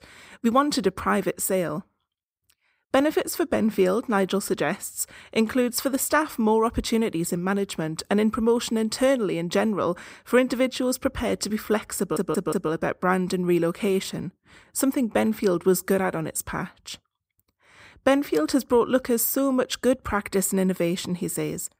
We wanted a private sale. Benefits for Benfield, Nigel suggests, includes for the staff more opportunities in management and in promotion internally in general for individuals prepared to be flexible about brand and relocation, something Benfield was good at on its patch. Benfield has brought Lookers so much good practice and innovation, he says.